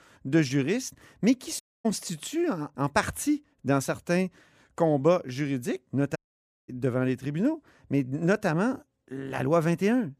de juristes, mais qui se constitue en, en partie dans certains combats juridiques, notamment devant les tribunaux, mais notamment. La loi 21,